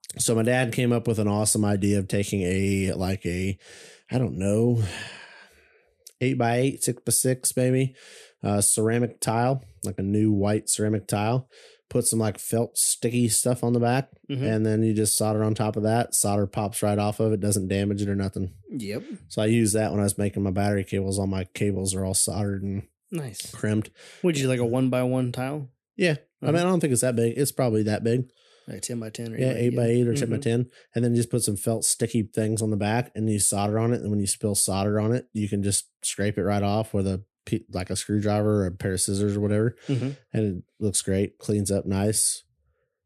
So my dad came up with an awesome idea of taking a like a, I don't know. Eight by eight, six by six, baby. Uh, ceramic tile, like a new white ceramic tile. Put some like felt sticky stuff on the back, mm-hmm. and then you just solder on top of that. Solder pops right off of it, doesn't damage it or nothing. Yep. So I use that when I was making my battery cables. All my cables are all soldered and nice crimped. Would you like a one by one tile? Yeah. I mean, I don't think it's that big. It's probably that big. Like 10 by 10, or yeah, either, 8 yeah. by 8 or mm-hmm. 10 by 10. And then you just put some felt sticky things on the back, and you solder on it. And when you spill solder on it, you can just scrape it right off with a like a screwdriver or a pair of scissors or whatever. Mm-hmm. And it looks great, cleans up nice.